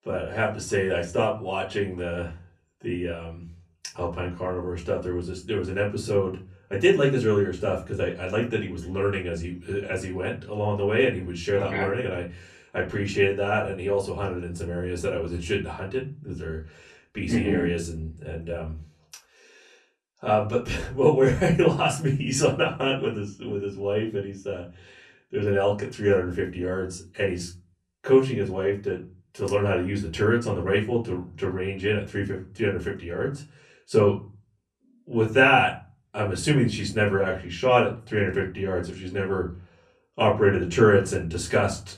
but I have to say that I stopped watching the the um Alpine Carnivore stuff. There was this, there was an episode. I did like his earlier stuff because I, I liked that he was learning as he as he went along the way and he would share okay. that learning and I, I appreciated that and he also hunted in some areas that I was interested in hunting. in these are BC mm-hmm. areas and and um uh, but the, but where he lost me he's on a hunt with his with his wife and he's uh, there's an elk at 350 yards and he's coaching his wife to to learn how to use the turrets on the rifle to, to range in at 350, 350 yards so with that. I'm assuming she's never actually shot at 350 yards if she's never operated the turrets and discussed